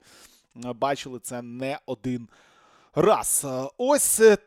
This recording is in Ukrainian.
бачили, це не один. Раз, ось